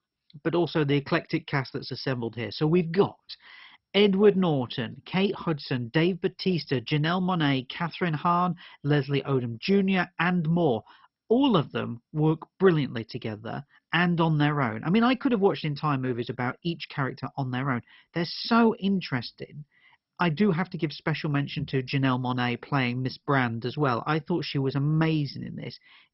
but also the eclectic cast that's assembled here. So, we've got Edward Norton, Kate Hudson, Dave Batista, Janelle Monet, Catherine Hahn, Leslie Odom Jr., and more. All of them work brilliantly together. And on their own. I mean, I could have watched entire movies about each character on their own. They're so interesting. I do have to give special mention to Janelle Monet playing Miss Brand as well. I thought she was amazing in this.